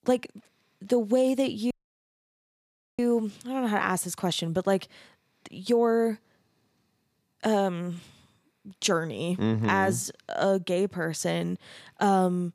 like the way that you I don't know how to ask this question, but like your um journey mm-hmm. as a gay person, um,